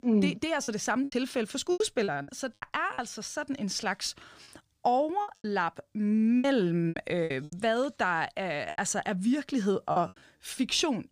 mm. det, det er altså det samme tilfælde for skuespilleren. Så der er altså sådan en slags overlap mellem øh, hvad der er, altså er virkelighed og fiktion